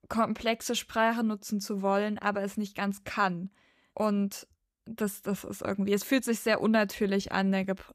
komplexe Sprache nutzen zu wollen, aber es nicht ganz kann. Und das, das ist irgendwie, es fühlt sich sehr unnatürlich an, der,